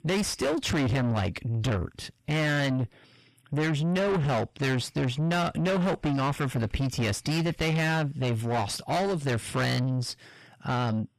they still treat him like dirt. And. There's no help. There's there's no no help being offered for the PTSD that they have. They've lost all of their friends. Um,